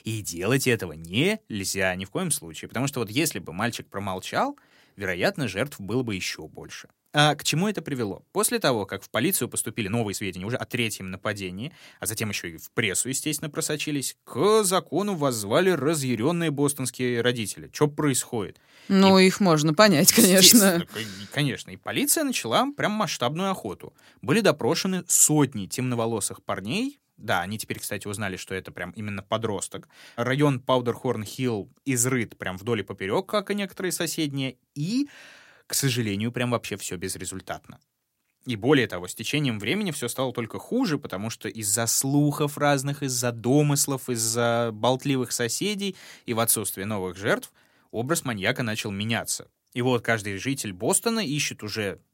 И делать этого нельзя ни в коем случае. Потому что вот если бы мальчик промолчал, вероятно, жертв было бы еще больше. А к чему это привело? После того, как в полицию поступили новые сведения уже о третьем нападении, а затем еще и в прессу, естественно, просочились, к закону воззвали разъяренные бостонские родители. Что происходит? Ну, и... их можно понять, конечно. Конечно. И полиция начала прям масштабную охоту. Были допрошены сотни темноволосых парней. Да, они теперь, кстати, узнали, что это прям именно подросток. Район Паудерхорн-Хилл изрыт прям вдоль и поперек, как и некоторые соседние. И к сожалению, прям вообще все безрезультатно. И более того, с течением времени все стало только хуже, потому что из-за слухов разных, из-за домыслов, из-за болтливых соседей и в отсутствии новых жертв образ маньяка начал меняться. И вот каждый житель Бостона ищет уже